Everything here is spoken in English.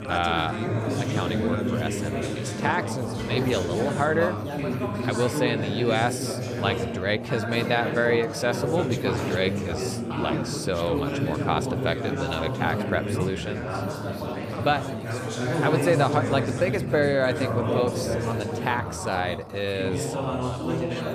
uh, accounting work for smbs tax is maybe a little harder I will say in the U.S., like Drake has made that very accessible because Drake is like so much more cost effective than other tax prep solutions. But I would say the hard, like the biggest barrier I think with folks on the tax side is